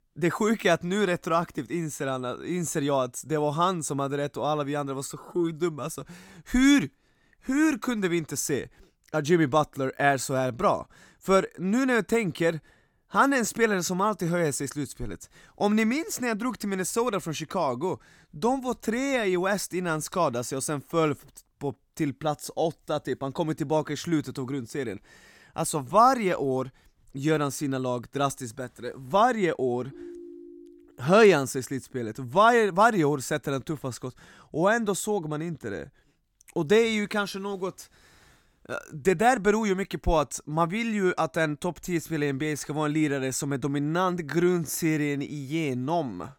det sjuka är att nu retroaktivt inser jag att det var han som hade rätt och alla vi andra var så sjukt alltså, dumma Hur, hur kunde vi inte se att Jimmy Butler är så här bra? För nu när jag tänker, han är en spelare som alltid höjer sig i slutspelet Om ni minns när jag drog till Minnesota från Chicago De var tre i West innan han skadade sig och sen föll på, till plats åtta typ, han kommer tillbaka i slutet av grundserien Alltså varje år gör han sina lag drastiskt bättre Varje år höjer han sig i slutspelet, Var, varje år sätter han tuffa skott och ändå såg man inte det Och det är ju kanske något Det där beror ju mycket på att man vill ju att en topp 10-spelare i NBA ska vara en lirare som är dominant grundserien igenom